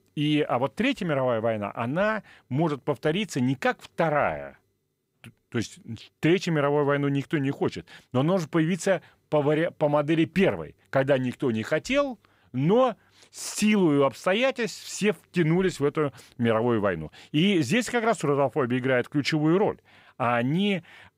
и а вот третья мировая война, она может повториться не как вторая. То есть Третью мировую войну никто не хочет. Но она может появиться по модели Первой, когда никто не хотел, но силу и обстоятельств все втянулись в эту мировую войну. И здесь как раз урозофобия играет ключевую роль. они